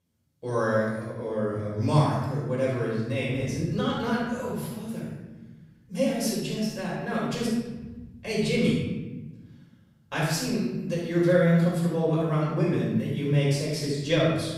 or, or or or Mark, or whatever his name is," and not not, "Oh, Father, may I suggest that?" No, just, "Hey, Jimmy, I've seen that you're very uncomfortable about around women, that you make sexist jokes,